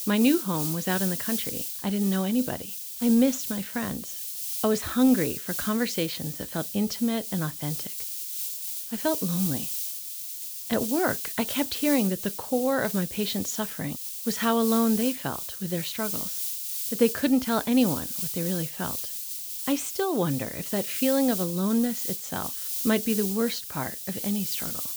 My new home was out in the country. I didn't know anybody. I missed my friends. I was hungry for conversations that felt intimate and authentic. I felt lonely. At work, I kept hearing that the core of my patients' suffering was how alone they felt with their struggles, that they couldn't tell anyone what they really felt. I still wonder if that feeling of aloneness itself might be the worst part of any struggle.